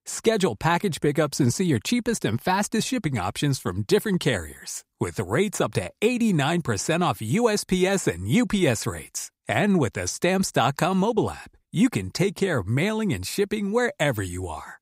Schedule package pickups and see your cheapest and fastest shipping options from different carriers. With rates up to 89% off USPS and UPS rates. And with the Stamps.com mobile app, you can take care of mailing and shipping wherever you are.